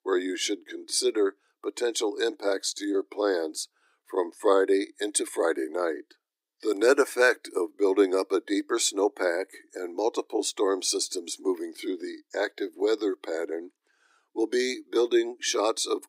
where you should consider potential impacts to your plans from Friday into Friday night. The net effect of building up a deeper snowpack and multiple storm systems moving through the active weather pattern will be building shots of